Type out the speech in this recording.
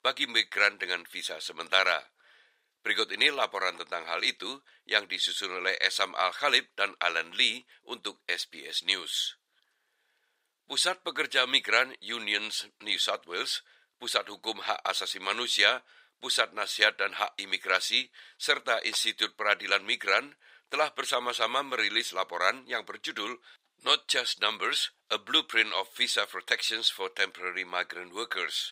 bagi migran dengan visa sementara. Berikut ini laporan tentang hal itu yang disusun oleh Esam Al-Khalib dan Alan Lee untuk SBS News. Pusat Pekerja Migran Unions New South Wales, Pusat Hukum Hak Asasi Manusia, Pusat Nasihat dan Hak Imigrasi, serta Institut Peradilan Migran telah bersama-sama merilis laporan yang berjudul Not Just Numbers, A Blueprint of Visa Protections for Temporary Migrant Workers.